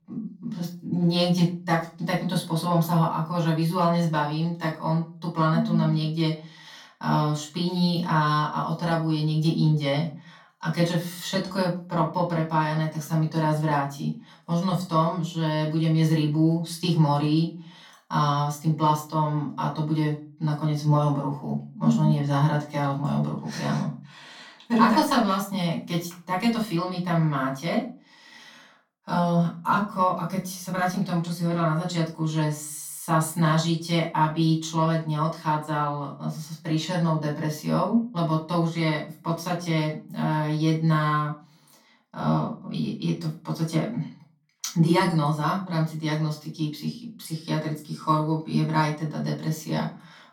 niekde tak, takýmto spôsobom sa ho akože vizuálne zbavím, tak on tú planetu nám niekde špiní a, a otravuje niekde inde. A keďže všetko je poprepájané, tak sa mi to raz vráti. Možno v tom, že budem jesť rybu z tých morí a s tým plastom a to bude nakoniec v mojom bruchu. Možno nie v záhradke, ale v mojom bruchu priamo. Mm. Ako tak... sa vlastne, keď takéto filmy tam máte, ako, a keď sa vrátim k tomu, čo si hovorila na začiatku, že sa snažíte, aby človek neodchádzal s príšernou depresiou, lebo to už je v podstate jedna, je to v podstate diagnóza v rámci diagnostiky psychi- psychiatrických chorôb, je vraj teda depresia